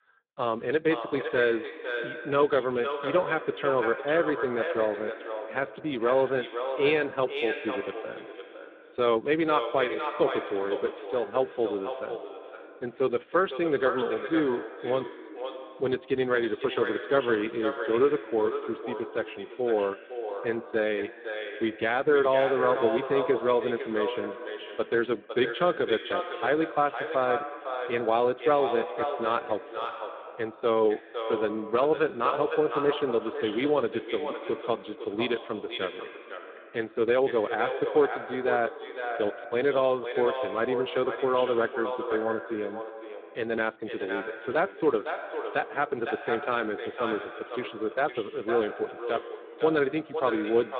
Um, and it basically says, no, government, you don't have to turn over everything that's relevant. Has to be relevant and helpful to the defense. So maybe not quite exculpatory, but still helpful to the defense. And so the first thing the government will do once when it's getting ready to push over discovery is go to the court through SEPA Section 4 and say, we've gathered all the re- what we think is relevant information, but there's a big chunk of it that's highly classified. And while it's relevant, it's not helpful. And so for the relevant, not helpful information, they'll just say, we want to just delete what's called just delete it from discovery. And so they will go ask the court to do that. They'll explain it all to the court. They might even show the court all the records if they want to see them, and then ask them to delete it. So that's sort of that happens at the same time as the summaries and substitutions. But that's a, a really important step. One that I think you probably would